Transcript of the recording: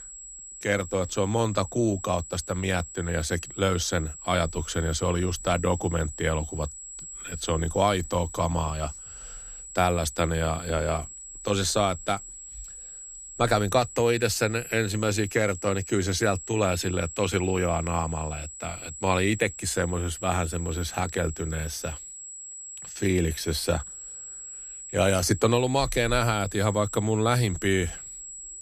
kertoi, että se on monta kuukautta sitä miettinyt ja se löysi sen ajatuksen ja se oli just tää dokumenttielokuva että se on niin aitoa kamaa ja tällaista ja, ja, ja, ja tosissaan, että Mä kävin kattoi itse sen ensimmäisiä kertoja, niin kyllä se sieltä tulee sille tosi lujaa naamalle. Että, että mä olin itsekin vähän semmoisessa häkeltyneessä fiiliksessä. Ja, ja sitten on ollut makea nähdä, että ihan vaikka mun lähimpiä